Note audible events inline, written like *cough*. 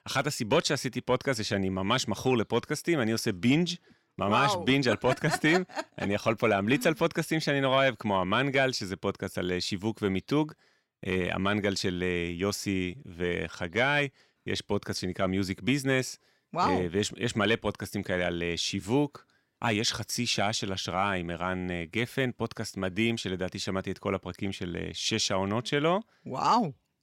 אחת הסיבות שעשיתי פודקאסט זה שאני ממש מכור לפודקאסטים, אני עושה בינג', ממש וואו. בינג' על פודקאסטים. *laughs* אני יכול פה להמליץ על פודקאסטים שאני נורא אוהב, כמו אמן שזה פודקאסט על שיווק ומיתוג. Uh, המנגל של uh, יוסי וחגי, יש פודקאסט שנקרא Music Business, וואו. Uh, ויש מלא פודקאסטים כאלה על uh, שיווק. אה, יש חצי שעה של השראה עם ערן uh, גפן, פודקאסט מדהים שלדעתי שמעתי את כל הפרקים של uh, שש העונות שלו. וואו.